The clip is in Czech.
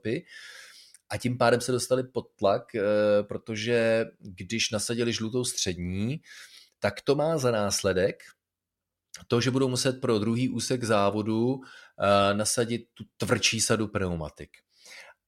A tím pádem se dostali pod tlak, protože když nasadili žlutou střední, tak to má za následek, to, že budou muset pro druhý úsek závodu nasadit tu tvrdší sadu pneumatik.